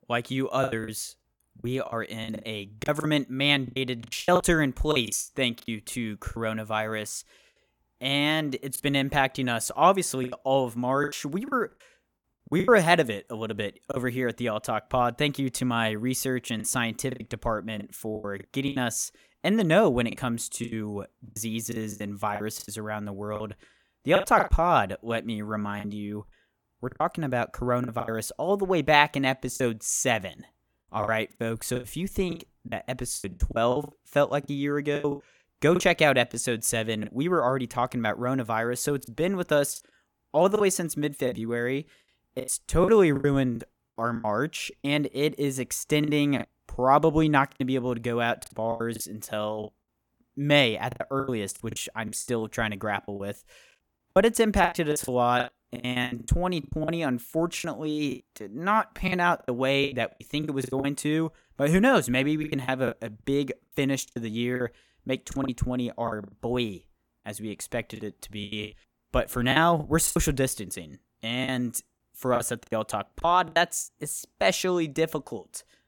like you others, we are in a government mandated shelter in place, thank you to coronavirus. And it's been impacting us, obviously, all of March. We were. We were ahead of it a little bit over here at the All Talk Pod. Thank you to my research and scientific department for getting us in the know when it comes to diseases and viruses around the world. The All Talk Pod, let me remind you, we're talking about coronavirus all the way back in episode seven. All right, folks. So if you think that episode 12 felt like a year ago, go check out episode seven. We were already talking about coronavirus, so it's been with us all the way since mid February. It's totally ruined our march and it is extending probably not going to be able to go out to bars until May at the earliest which I'm still trying to grapple with. But it's impacted us a lot and 2020 unfortunately did not pan out the way that we think it was going to. But who knows? Maybe we can have a, a big finish to the year. Make 2020 our boy as we expected it to be. But for now, we're social distancing and for us at the All Talk Pod, that's especially difficult.